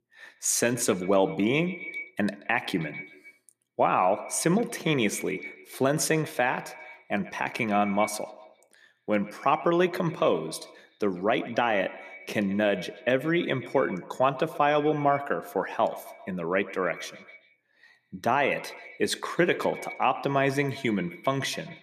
Sense of well being, and acumen, while simultaneously flensing fat and packing on muscle. When properly composed, the right diet can nudge every important quantifiable marker for health in the right direction. Diet is critical to optimizing human function,